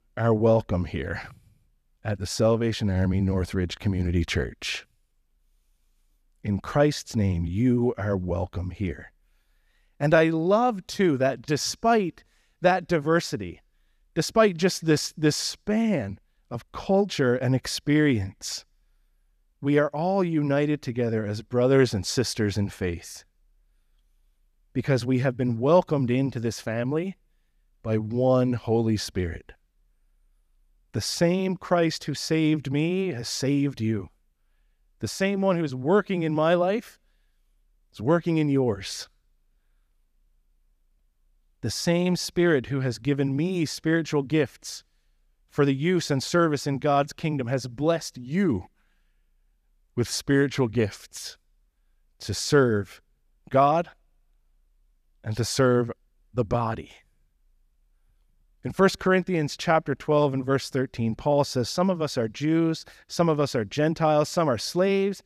are welcome here at the Salvation Army Northridge Community Church. In Christ's name, you are welcome here. And I love too that despite that diversity, Despite just this, this span of culture and experience, we are all united together as brothers and sisters in faith because we have been welcomed into this family by one Holy Spirit. The same Christ who saved me has saved you, the same one who's working in my life is working in yours. The same Spirit who has given me spiritual gifts for the use and service in God's kingdom has blessed you with spiritual gifts to serve God and to serve the body. In 1 Corinthians chapter 12 and verse 13, Paul says some of us are Jews, some of us are Gentiles, some are slaves,